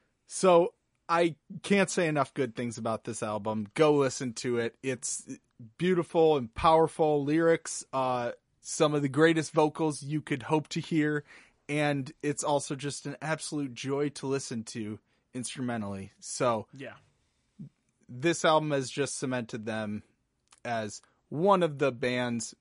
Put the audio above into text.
so I can't say enough good things about this album. Go listen to it; it's beautiful and powerful lyrics, uh, some of the greatest vocals you could hope to hear, and it's also just an absolute joy to listen to instrumentally. So, yeah, this album has just cemented them as one of the bands